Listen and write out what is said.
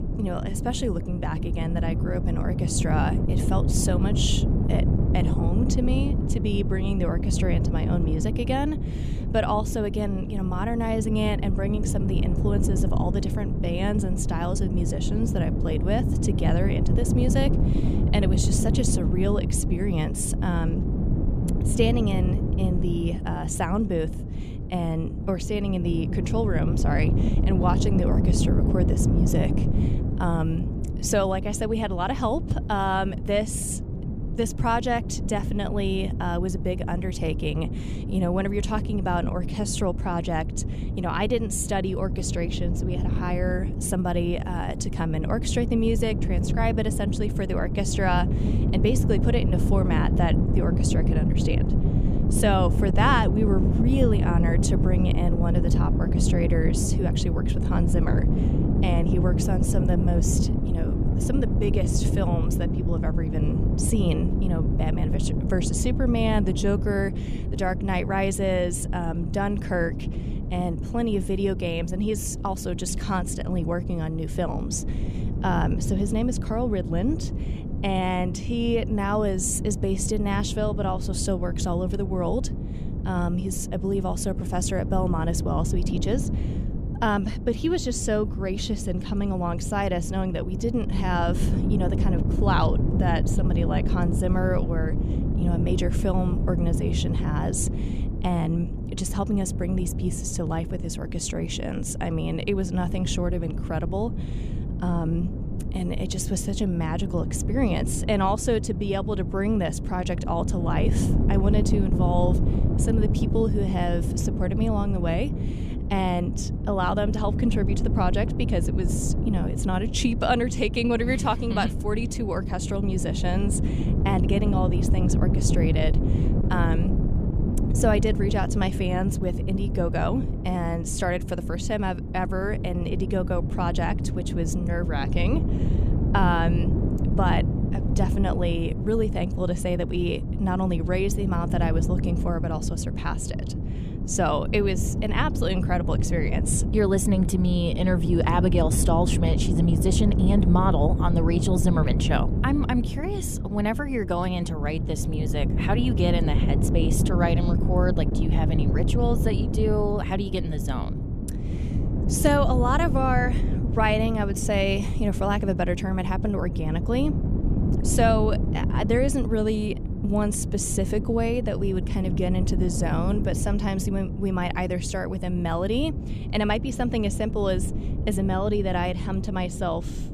you know, especially looking back again, that I grew up in orchestra, it felt so much at home to me to be bringing the orchestra into my own music again but also again you know modernizing it and bringing some of the influences of all the different bands and styles of musicians that i played with together into this music and it was just such a surreal experience um, standing in in the uh, sound booth and or standing in the control room sorry and watching the orchestra record this music um, so like i said we had a lot of help um, this this project definitely uh, was a big undertaking you know whenever you're talking about an orchestral project you know i didn't study orchestration so we had to hire somebody uh, to come and orchestrate the music transcribe it essentially for the orchestra and basically put it in a format that the orchestra could understand so for that we were really honored to bring in one of the top orchestrators who actually works with hans zimmer and he works on some of the most, you know, some of the biggest films that people have ever even seen, you know, Batman versus Superman, The Joker, The Dark Knight Rises, um, Dunkirk, and plenty of video games. And he's also just constantly working on new films. Um, so his name is Carl Ridland, and he now is, is based in Nashville, but also still works all over the world. Um, he's, I believe, also a professor at Belmont as well, so he teaches. Um, but he was just so gracious in coming alongside us, knowing that we didn't have you know, the kind of clout that somebody like Hans Zimmer or you know, a major film organization has, and just helping us bring these pieces to life with his orchestrations. I mean, it was nothing short of incredible. Um, and it just was such a magical experience. And also to be able to bring this project all to life, I wanted to involve some of the people who have supported me along the way. And allow them to help contribute to the project because it was, you know, it's not a cheap undertaking, whatever you're talking about, 42 orchestral musicians and getting all these things orchestrated. Um, so I did reach out to my fans with Indiegogo and started for the first time ever an Indiegogo project, which was nerve wracking. Um, but I'm definitely really thankful to say that we not only raised the amount that I was looking for, but also surpassed it. So it was an absolutely incredible experience. You're listening to me interview Abigail Stahlschmidt. She's a musician and model on the Rachel Zimmerman show. I'm I'm curious, whenever you're going in to write this music, how do you get in the headspace to write and record? Like, do you have any rituals that you do? How do you get in the zone? So a lot of our writing, I would say, you know, for lack of a better term, it happened organically. So uh, there isn't really one specific way that we would kind of get into the zone, but sometimes we, we might either start with a melody and it might be something as simple as as a melody that I had hummed to myself